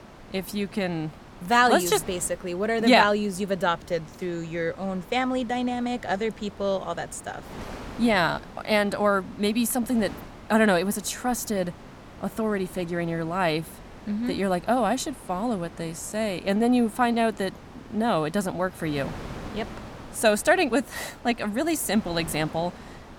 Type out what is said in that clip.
If you can. Values, just... basically. What are the yeah. values you've adopted through your own family dynamic, other people, all that stuff? Yeah. And or maybe something that, I don't know, it was a trusted authority figure in your life mm-hmm. that you're like oh I should follow what they say and then you find out that no it doesn't work for you yep so starting with like a really simple example